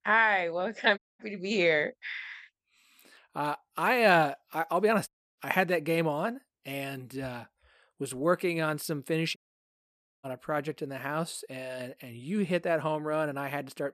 Hi, welcome. happy to be here. Uh I uh I'll be honest, I had that game on and uh was working on some finishing on a project in the house, and and you hit that home run, and I had to start